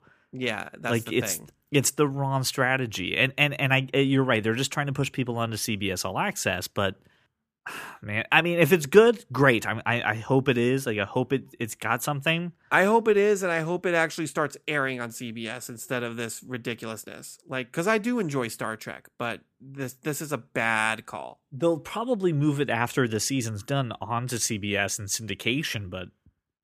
Yeah, that's like, the it's, thing. It's the wrong strategy, and, and and I, you're right. They're just trying to push people onto CBS All Access. But man, I mean, if it's good, great. I I, I hope it is. Like I hope it has got something. I hope it is, and I hope it actually starts airing on CBS instead of this ridiculousness. because like, I do enjoy Star Trek, but this this is a bad call. They'll probably move it after the season's done onto CBS and syndication. But